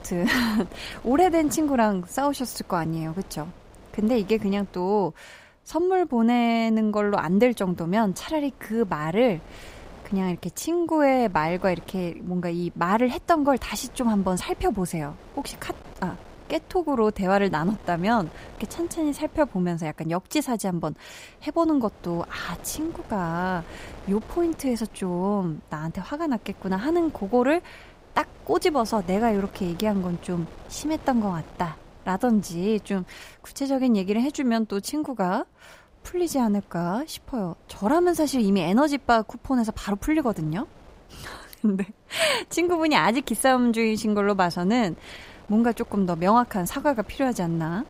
오래된 친구랑 싸우셨을 거 아니에요. 그렇죠? 근데 이게 그냥 또 선물 보내는 걸로 안될 정도면 차라리 그 말을 그냥 이렇게 친구의 말과 이렇게 뭔가 이 말을 했던 걸 다시 좀 한번 살펴보세요. 혹시 카 깨톡으로 대화를 나눴다면 이렇게 천천히 살펴보면서 약간 역지사지 한번 해보는 것도 아 친구가 요 포인트에서 좀 나한테 화가 났겠구나 하는 그거를 딱 꼬집어서 내가 이렇게 얘기한 건좀 심했던 것 같다. 라든지 좀 구체적인 얘기를 해주면 또 친구가 풀리지 않을까 싶어요. 저라면 사실 이미 에너지바 쿠폰에서 바로 풀리거든요. 근데 친구분이 아직 기싸움 중이신 걸로 봐서는 뭔가 조금 더 명확한 사과가 필요하지 않나?